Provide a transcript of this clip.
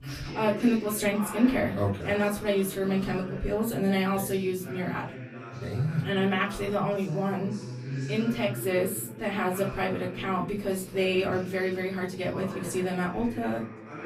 uh, clinical strength skincare, okay. and that's what I use for my chemical peels. And then I also Damn. use Murad. Damn. And I'm actually the only one in Texas that has a private account because they are very, very hard to get with. You see them at Ulta,